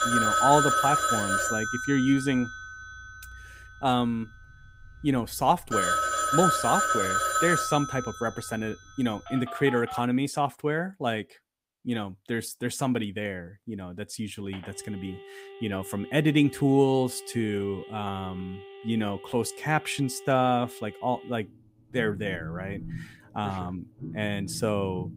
you know, all the platforms. Like, if you're using, um, you know, software, most software, there's some type of representative, you know, in the creator economy software, like you know there's there's somebody there you know that's usually that's going to be you know from editing tools to um, you know closed caption stuff like all like they're there right sure. um, and so